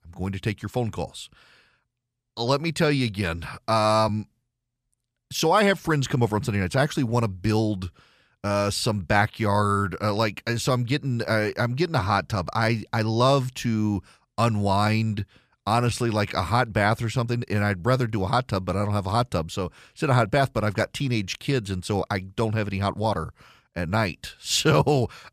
I'm going to take your phone calls. Let me tell you again. Um, so, I have friends come over on Sunday nights. I actually want to build. Uh, some backyard uh, like so. I'm getting uh, I'm getting a hot tub. I I love to unwind. Honestly, like a hot bath or something. And I'd rather do a hot tub, but I don't have a hot tub. So instead, a hot bath. But I've got teenage kids, and so I don't have any hot water at night. So uh,